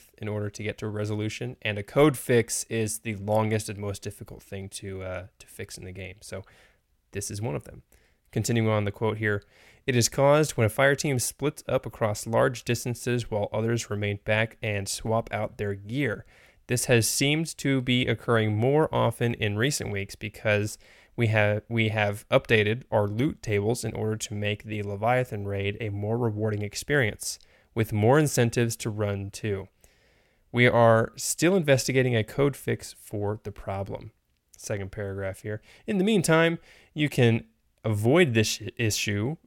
in order to get to a resolution. And a code fix is the longest and most difficult thing to uh, to fix in the game. So this is one of them. Continuing on the quote here: It is caused when a fire team splits up across large distances while others remain back and swap out their gear. This has seemed to be occurring more often in recent weeks because. We have, we have updated our loot tables in order to make the Leviathan raid a more rewarding experience with more incentives to run too. We are still investigating a code fix for the problem. Second paragraph here. In the meantime, you can avoid this issue